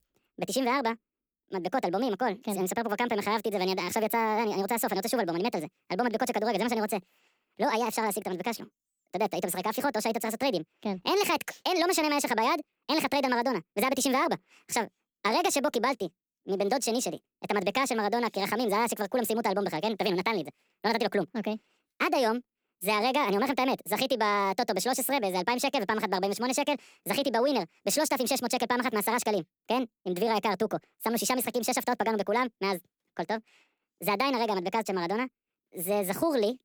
ב-94, מדבקות, אלבומים, הכל. כן. אני מספר פה כבר כמה פעמים איך אהבתי את זה ואני עד, עכשיו יצא, אני, אני רוצה הסוף, אני רוצה שוב אלבום, אני מת על זה. אלבום מדבקות של כדורגל, זה מה שאני רוצה. לא היה אפשר להשיג את המדבקה שלו. אתה יודע, היית משחק ההפיכות או שהיית צריך לעשות טריידים. כן. אין לך את, אין, לא משנה מה יש לך ביד, אין לך טרייד על מרדונה. וזה היה ב-94. עכשיו, הרגע שבו קיבלתי מבן דוד שני שלי, את המדבקה של מרדונה כרחמים, זה היה שכבר כולם סיימו את האלבום בכלל, כן? תבין לא נתתי לו כלום. אוקיי. Okay. עד היום, זה הרגע, אני אומר לכם את האמת, זכיתי בטוטו ב-13, באיזה 2,000 שקל, ופעם אחת ב-48 שקל. זכיתי בווינר, ב-3,600 שקל פעם אחת מעשרה שקלים, כן? עם דביר היקר, טוקו. שמנו שישה משחקים, שש הפתעות, פגענו בכולם, מאז... הכל טוב. זה עדיין הרגע המדבקה הזאת של מרדונה. זה זכור לי